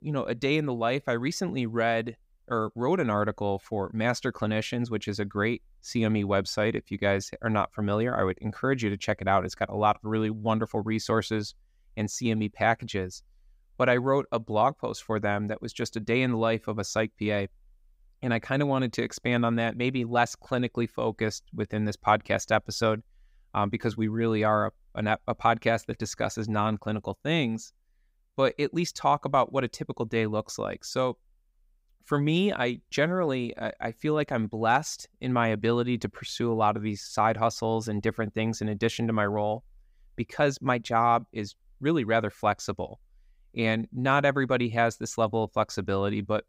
you know a day in the life i recently read or wrote an article for master clinicians which is a great cme website if you guys are not familiar i would encourage you to check it out it's got a lot of really wonderful resources and cme packages but i wrote a blog post for them that was just a day in the life of a psych pa and i kind of wanted to expand on that maybe less clinically focused within this podcast episode um, because we really are a, a, a podcast that discusses non-clinical things but at least talk about what a typical day looks like. So for me, I generally I feel like I'm blessed in my ability to pursue a lot of these side hustles and different things in addition to my role because my job is really rather flexible. And not everybody has this level of flexibility, but